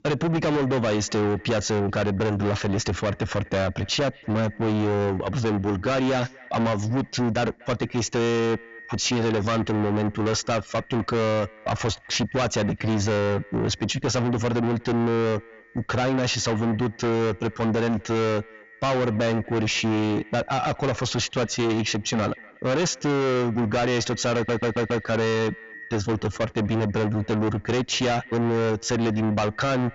Republica Moldova este o piață în care brandul la fel este foarte, foarte apreciat. Mai apoi avem Bulgaria. Am avut, dar poate că este puțin relevant în momentul ăsta, faptul că a fost situația de criză specifică. S-a vândut foarte mult în Ucraina și s-au vândut preponderent powerbank-uri. Și... Dar acolo a fost o situație excepțională. În rest, Bulgaria este o țară care Dezvoltă foarte bine brandul Telur Grecia în țările din Balcani.